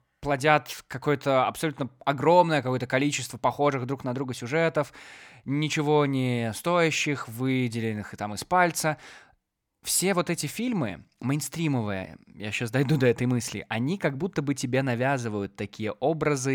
плодят какое-то абсолютно огромное какое-то количество похожих друг на друга сюжетов, ничего не стоящих, выделенных и там из пальца все вот эти фильмы, мейнстримовые, я сейчас дойду до этой мысли, они как будто бы тебе навязывают такие образы